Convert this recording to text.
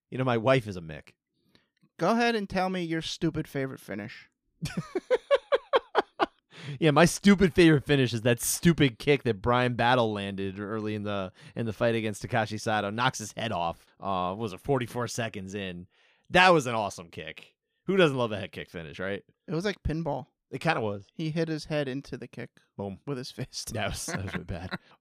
you know, my wife is a Mick. Go ahead and tell me your stupid favorite finish. yeah, my stupid favorite finish is that stupid kick that Brian Battle landed early in the in the fight against Takashi Sato, knocks his head off. Uh, was it forty four seconds in? That was an awesome kick. Who doesn't love a head kick finish, right? It was like pinball. It kind of was. He hit his head into the kick. Boom! With his fist. that was, that was really bad.